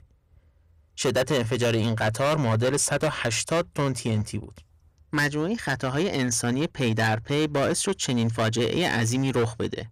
شدت انفجار این قطار معادل 180 تن TNT بود. مجموعی خطاهای انسانی پی در پی باعث شد چنین فاجعه عظیمی رخ بده.